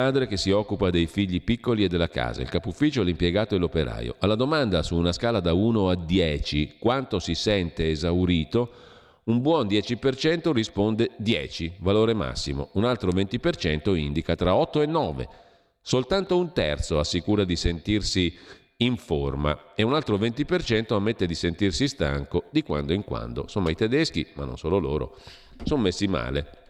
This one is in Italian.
che si occupa dei figli piccoli e della casa, il capufficio, l'impiegato e l'operaio. Alla domanda su una scala da 1 a 10, quanto si sente esaurito, un buon 10% risponde 10, valore massimo. Un altro 20% indica tra 8 e 9. Soltanto un terzo assicura di sentirsi in forma e un altro 20% ammette di sentirsi stanco di quando in quando. Insomma i tedeschi, ma non solo loro, sono messi male.